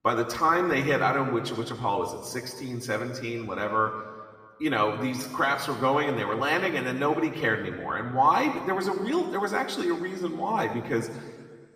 by the time they hit i don't know which which apollo was it 16 17 whatever you know these crafts were going and they were landing and then nobody cared anymore and why there was a real there was actually a reason why because